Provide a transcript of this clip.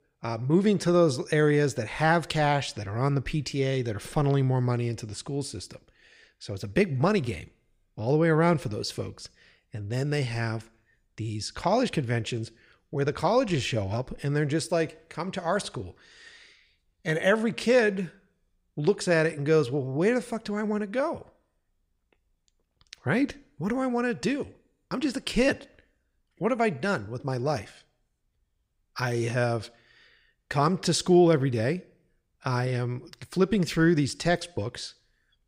uh, moving to those areas that have cash, that are on the PTA, that are funneling more money into the school system. So it's a big money game all the way around for those folks. And then they have these college conventions where the colleges show up and they're just like, come to our school. And every kid looks at it and goes, well, where the fuck do I want to go? right what do i want to do i'm just a kid what have i done with my life i have come to school every day i am flipping through these textbooks